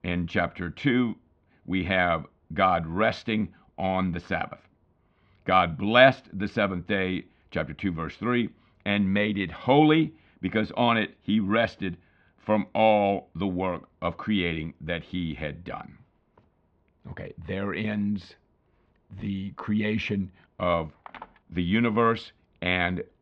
in chapter 2, we have God resting on the Sabbath. God blessed the seventh day, chapter 2, verse 3, and made it holy because on it he rested from all the work of creating that he had done. Okay, there ends the creation of the universe and